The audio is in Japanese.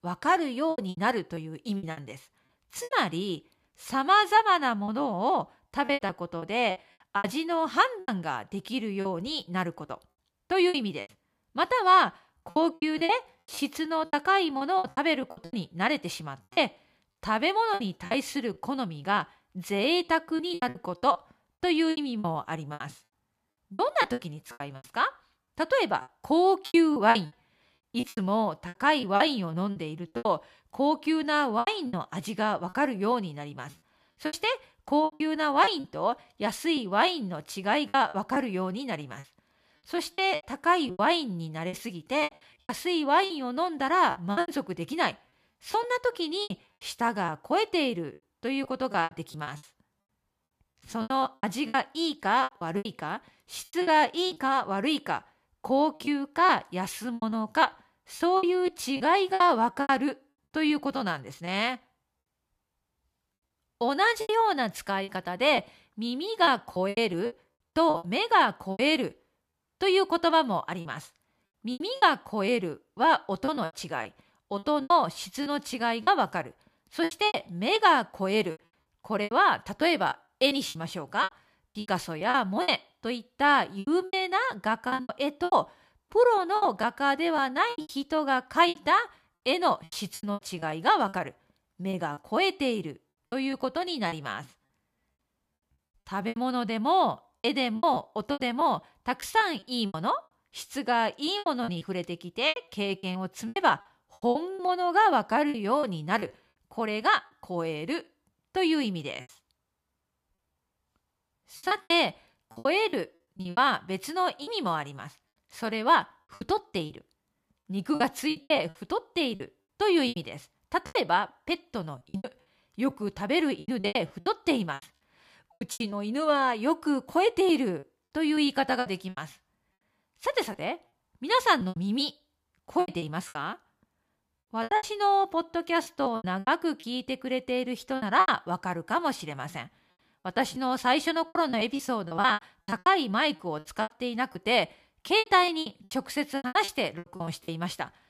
分かるるよううにななという意味なんです。つまりさまざまなものを食べたことで味の判断ができるようになることという意味ですまたは高級で質の高いものを食べることに慣れてしまって食べ物に対する好みが贅沢になることという意味もありますどんな時に使いますか例えば高級ワインいつも高いワインを飲んでいると高級なワインの味がわかるようになりますそして高級なワインと安いワインの違いがわかるようになりますそして高いワインに慣れすぎて安いワインを飲んだら満足できないそんな時に舌が肥えているということができますその味がいいか悪いか質がいいか悪いか高級か安物かそういう違いが分かるということなんですね。同じような使い方で耳が超えると目が超えるという言葉もあります。耳が超えるは音の違い、音の質の違いが分かる。そして目が超える。これは例えば絵にしましょうか。ピカソやモネといった有名な画家の絵とプロの画家ではない人が描いた絵の質の違いがわかる。目が超えているということになります。食べ物でも、絵でも、音でも、たくさんいいもの、質がいいものに触れてきて、経験を積めば、本物がわかるようになる。これが超えるという意味です。さて、超えるには別の意味もあります。それは太っている肉がついて太っているという意味です例えばペットの犬よく食べる犬で太っていますうちの犬はよく肥えているという言い方ができますさてさて皆さんの耳肥えていますか私のポッドキャストを長く聞いてくれている人ならわかるかもしれません私の最初の頃のエピソードは高いマイクを使っていなくて携帯に直接話して録音していました